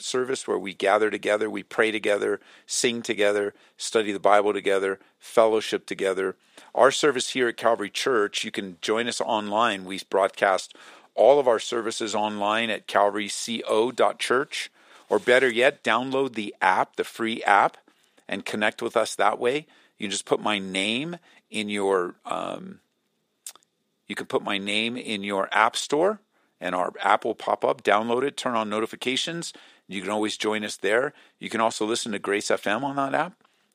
service where we gather together, we pray together, sing together, study the Bible together, fellowship together. Our service here at Calvary Church, you can join us online. We broadcast all of our services online at calvaryco.church, or better yet, download the app, the free app, and connect with us that way. You can just put my name in your. Um, you can put my name in your app store, and our app will pop up. Download it, turn on notifications. And you can always join us there. You can also listen to Grace FM on that app.